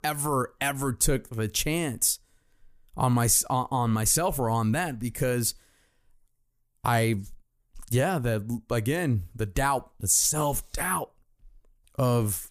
ever ever took a chance on my on myself or on that because I yeah that again the doubt the self-doubt of